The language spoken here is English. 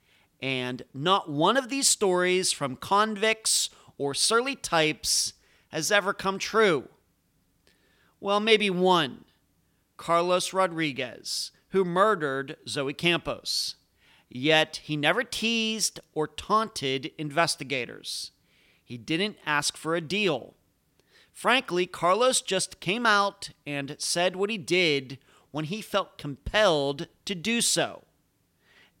And not one of these stories from convicts or surly types has ever come true. Well, maybe one Carlos Rodriguez, who murdered Zoe Campos. Yet he never teased or taunted investigators. He didn't ask for a deal. Frankly, Carlos just came out and said what he did when he felt compelled to do so.